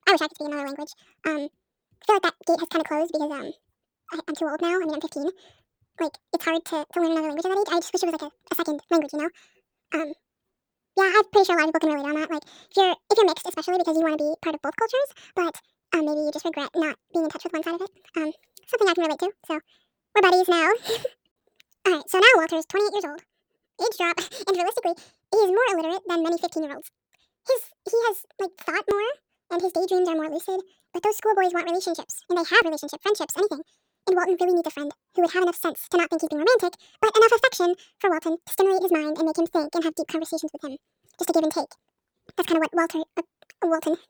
I wish I could speak another language. Um, I feel like that gate has kind of closed because um, I, I'm too old now. I mean, I'm 15. Like, it's hard to, to learn another language at that age i just wish it was like a, a second language you know um yeah i'm pretty sure a lot of people can relate on that like if you're if you're mixed especially because you want to be part of both cultures but um, maybe you just regret not being in touch with one side of it um, something i can relate to so we're buddies now all right so now walter is 28 years old age drop and realistically he is more illiterate than many fifteen year olds his he has like thought more and his daydreams are more lucid but those schoolboys want relationships and they have relationship friendships anything. and walton really needs a friend who would have enough sense to not think he's being romantic but enough affection for walton to stimulate his mind and make him think and have deep conversations with him just a give and take. That's kind of what Walter uh, Walton